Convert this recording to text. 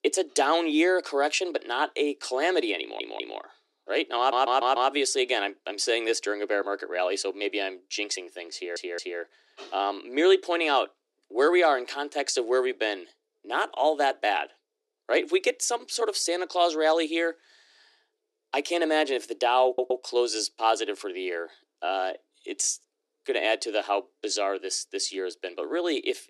it's a down year correction, but not a calamity anymore, right? Now, obviously, again, I'm, I'm saying this during a bear market rally, so maybe I'm jinxing things here. Um, merely pointing out where we are in context of where we've been, not all that bad, right? If we get some sort of Santa Claus rally here, I can't imagine if the Dow closes positive for the year. Uh, it's, gonna add to the how bizarre this this year has been. But really if